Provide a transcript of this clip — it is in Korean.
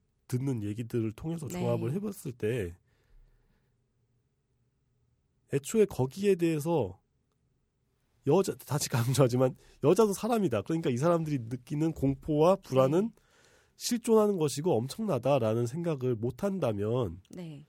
듣는 얘기들을 통해서 네. 조합을 해봤을 때 애초에 거기에 대해서 여자 다시 강조하지만 여자도 사람이다 그러니까 이 사람들이 느끼는 공포와 불안은 네. 실존하는 것이고 엄청나다라는 생각을 못한다면 네.